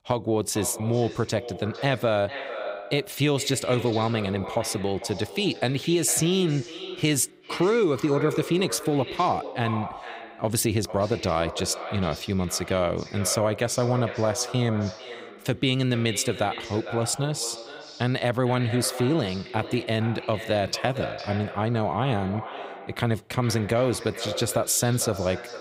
Hogwarts is more protected than ever. It feels just overwhelming and impossible to defeat. And he has seen his crew of the order of the phoenix fall apart and obviously his brother died just you know a few months ago and so i guess i want to bless him for being in the midst of that hopelessness and everyone who's feeling at the end of their tether i mean i know i am it kind of comes and goes but it's just that sense of like